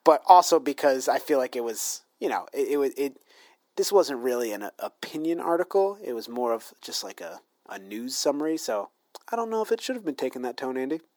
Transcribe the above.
but also because I feel like it was you know it it, it, it this wasn't really an opinion article it was more of just like a, a news summary so I don't know if it should have been taken that tone Andy,